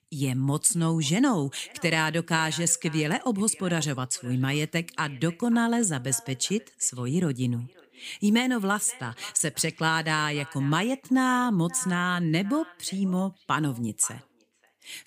je mocnou ženou, která dokáže skvěle obhospodařovat svůj majetek a dokonale zabezpečit svoji rodinu. Jméno Vlasta se překládá jako majetná, mocná nebo přímo panovnice.